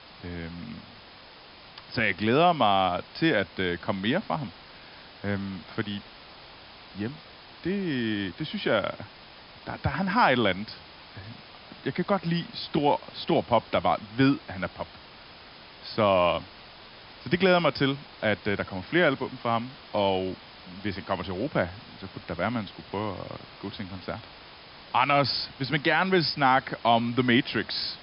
Øh, så jeg glæder mig til at øh, komme mere fra ham, øhm, fordi jamen. det, det synes jeg, der han har et eller andet. Øh, jeg kan godt lide stor, stor pop der var ved at han er pop. Så, så det glæder jeg mig til, at øh, der kommer flere album fra ham. Og hvis han kommer til Europa, så kunne der være at man, skulle prøve at gå til en koncert. Anders, hvis man gerne vil snakke om The Matrix.